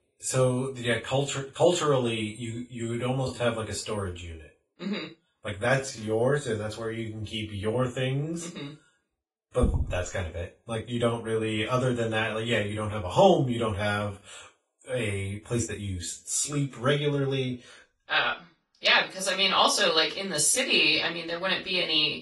so yeah cultur- culturally you you would almost have like a storage unit mm-hmm. like that's yours and that's where you can keep your things mm-hmm but that's kind of it. Like you don't really other than that like yeah, you don't have a home, you don't have a place that you sleep regularly. Uh yeah, because I mean also like in the city, I mean there wouldn't be any